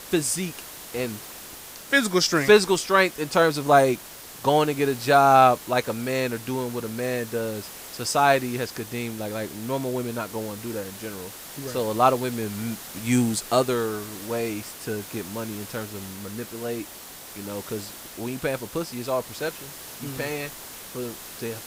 physique and Physical strength, physical strength in terms of like going to get a job like a man or doing what a man does. Society has condemned like like normal women not going to do that in general. Right. So a lot of women m- use other ways to get money in terms of manipulate, you know, because when you are paying for pussy, it's all perception. You mm. paying for to